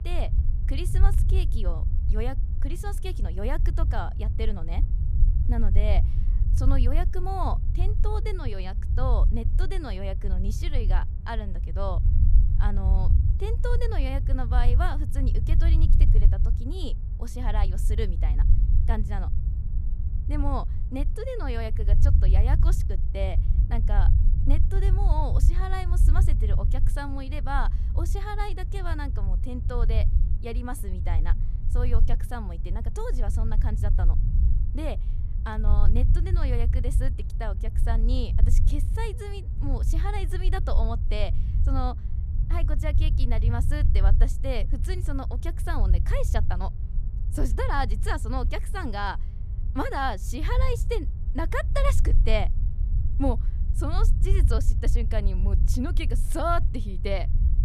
てクリスマスケーキの予約とかやってるのね。なのでその予約も店頭での予約とネットでの予約の2種類があるんだけどあの店頭での予約の場合は普通に受け取りに来てくれた時にお支払いをするみたいな感じなの。でもネットでの予約がちょっとややこしくってなんかネットでもうお支払いも済ませてるお客さんもいればお支払いだけはなんかもう店頭でやりますみたいなそういうお客さんもいてなんか当時はそんな感じだったの。であのネットでの予約ですって来たお客さんに私決済済みもう支払い済みだと思ってその「はいこちらケーキになります」って渡して普通にそのお客さんをね返しちゃったの。そそしたら実はそのお客さんがまだ支払いししててなかったらしくってもうその事実を知った瞬間にもう血の毛がサーって引いて